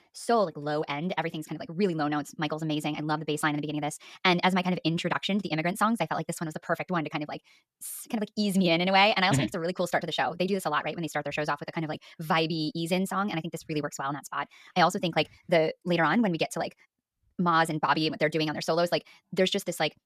so like low end, everything's kind of like really low notes. Michael's amazing. I love the bass line in the beginning of this, and as my kind of introduction to the immigrant songs, I felt like this one was the perfect one to kind of like, kind of like ease me in in a way. And I also think it's a really cool start to the show. They do this a lot, right? When they start their shows off with a kind of like vibey ease in song, and I think this really works well in that spot. I also think like the later on when we get to like. Maz and Bobby and what they're doing on their solos, like there's just this like